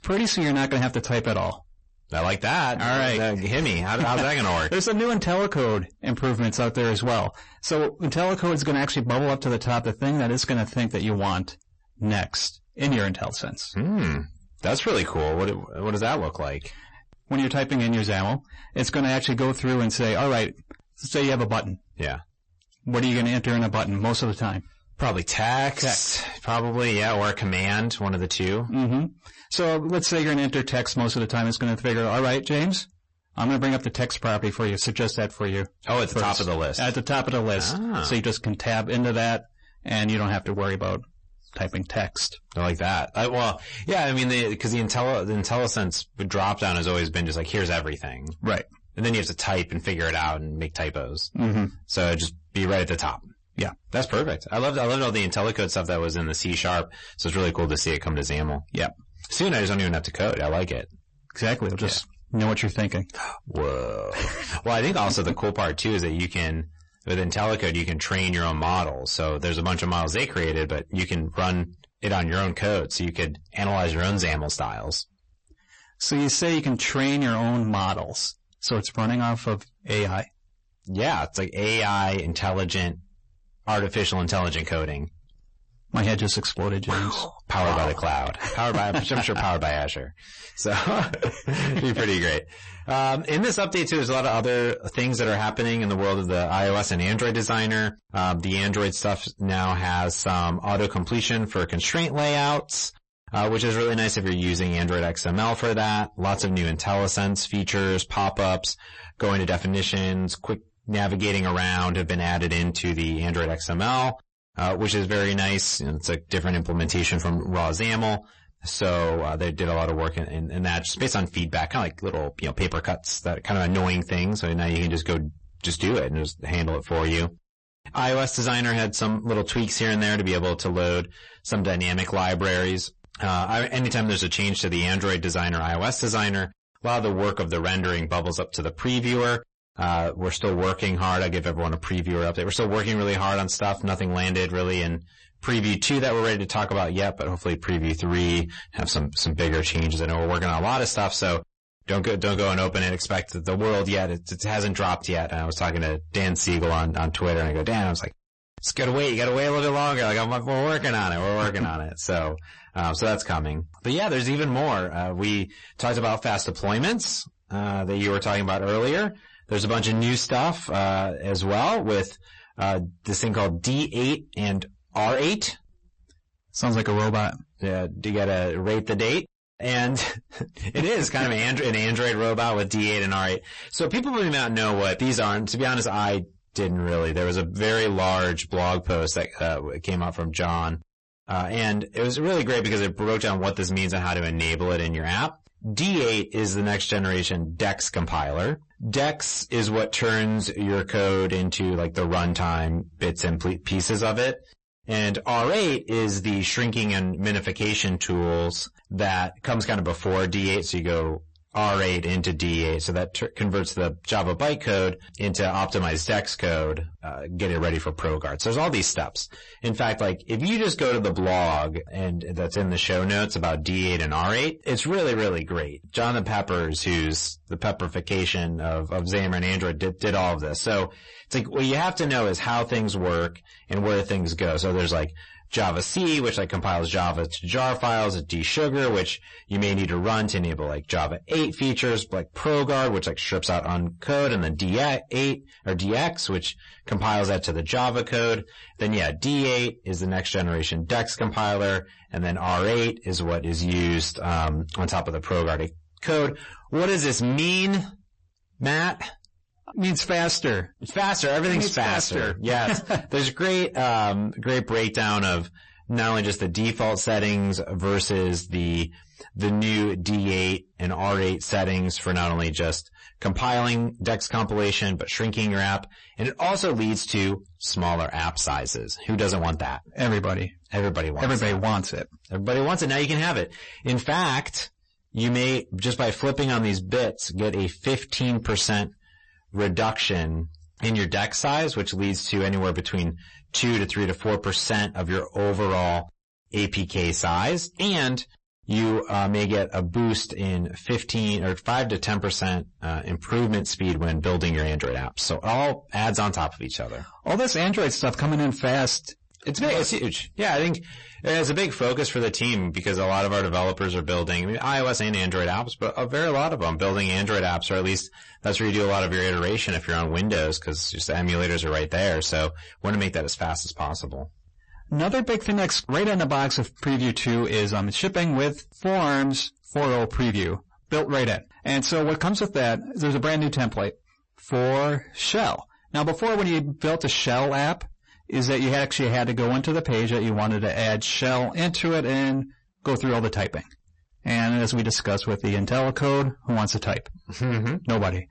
pretty so you're not going to have to type at all. I like that. All what right. Hit me. How, how's that going to work? There's some new IntelliCode improvements out there as well. So IntelliCode is going to actually bubble up to the top, the thing that it's going to think that you want next in your Intel sense. IntelliSense. Mm, that's really cool. What what does that look like? When you're typing in your XAML, it's going to actually go through and say, all right, say you have a button. Yeah. What are you going to enter in a button most of the time? Probably text. Text. Probably, yeah, or a command, one of the two. Mm-hmm. So let's say you're going to enter text most of the time. It's going to figure out, all right, James, I'm going to bring up the text property for you, suggest that for you. Oh, at first. the top of the list. At the top of the list. Ah. So you just can tab into that and you don't have to worry about typing text. I like that. I, well, yeah, I mean, because the, the, Intelli, the IntelliSense dropdown has always been just like, here's everything. Right. And then you have to type and figure it out and make typos. Mm-hmm. So it'd just be right at the top. Yeah. That's perfect. I loved, I loved all the IntelliCode stuff that was in the C. Sharp. So it's really cool to see it come to XAML. Yeah. Soon I just don't even have to code. I like it. Exactly. I'll just yeah. know what you're thinking. Whoa. well, I think also the cool part too is that you can with IntelliCode, you can train your own models. So there's a bunch of models they created, but you can run it on your own code. So you could analyze your own XAML styles. So you say you can train your own models. So it's running off of AI. AI. Yeah. It's like AI intelligent, artificial intelligent coding. My head just exploded, James. Powered wow. by the cloud, powered by, I'm sure, powered by Azure. So it'd be pretty great. Um, in this update, too, there's a lot of other things that are happening in the world of the iOS and Android designer. Um, the Android stuff now has some auto completion for constraint layouts, uh, which is really nice if you're using Android XML for that. Lots of new IntelliSense features, pop ups, going to definitions, quick navigating around have been added into the Android XML. Uh, which is very nice you know, it's a different implementation from raw xaml so uh, they did a lot of work in, in, in that just based on feedback kind of like little you know paper cuts that kind of annoying thing so I mean, now you can just go just do it and just handle it for you ios designer had some little tweaks here and there to be able to load some dynamic libraries uh, anytime there's a change to the android designer ios designer a lot of the work of the rendering bubbles up to the previewer uh, we're still working hard. I give everyone a preview or update. We're still working really hard on stuff. nothing landed really in preview two that we're ready to talk about yet, but hopefully preview three have some some bigger changes. I know we're working on a lot of stuff. so don't go, don't go and open it. expect that the world yet. It, it hasn't dropped yet. And I was talking to Dan Siegel on on Twitter and I go, Dan, I was like, it's to wait, you gotta wait a little bit longer. like I'm, we're working on it. We're working on it. So uh, so that's coming. But yeah, there's even more. Uh, we talked about fast deployments uh, that you were talking about earlier. There's a bunch of new stuff uh, as well with uh, this thing called D8 and R8. Sounds like a robot. Yeah, you got to rate the date. And it is kind of an Android robot with D8 and R8. So people may not know what these are. And to be honest, I didn't really. There was a very large blog post that uh, came out from John. Uh, and it was really great because it broke down what this means and how to enable it in your app. D8 is the next generation Dex compiler. Dex is what turns your code into like the runtime bits and pieces of it. And R8 is the shrinking and minification tools that comes kind of before D8. So you go r8 into d8 so that tr- converts the java bytecode into optimized dex code uh, get it ready for proguard so there's all these steps in fact like if you just go to the blog and that's in the show notes about d8 and r8 it's really really great jonathan peppers who's the pepperification of, of Xamarin and android did, did all of this so it's like what you have to know is how things work and where things go so there's like Java C, which like compiles Java to jar files at D sugar, which you may need to run to enable like Java eight features, like ProGuard, which like strips out on un- code and then D eight or DX, which compiles that to the Java code. Then yeah, D eight is the next generation DEX compiler. And then R eight is what is used, um, on top of the ProGuard code. What does this mean, Matt? Means faster, faster. Everything's faster. faster. yes, there's great, um, great breakdown of not only just the default settings versus the the new D8 and R8 settings for not only just compiling Dex compilation, but shrinking your app, and it also leads to smaller app sizes. Who doesn't want that? Everybody, everybody wants it. Everybody that. wants it. Everybody wants it. Now you can have it. In fact, you may just by flipping on these bits get a fifteen percent reduction in your deck size which leads to anywhere between 2 to 3 to 4 percent of your overall apk size and you uh, may get a boost in 15 or 5 to 10 percent uh, improvement speed when building your android apps so it all adds on top of each other all this android stuff coming in fast it's, big. it's huge yeah i think it's a big focus for the team because a lot of our developers are building I mean, iOS and Android apps, but a very lot of them building Android apps, or at least that's where you do a lot of your iteration if you're on Windows because the emulators are right there. So we want to make that as fast as possible. Another big thing that's right in the box of Preview 2 is um, shipping with Forms 4.0 Preview built right in. And so what comes with that, there's a brand new template for Shell. Now, before when you built a Shell app, is that you had actually had to go into the page that you wanted to add shell into it and go through all the typing. And as we discussed with the intel code who wants to type. Mm-hmm. Nobody.